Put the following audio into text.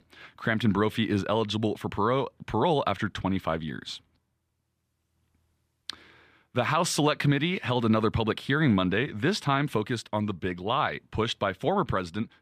Crampton Brophy is eligible for parole after 25 years. The House Select Committee held another public hearing Monday, this time focused on the big lie, pushed by former President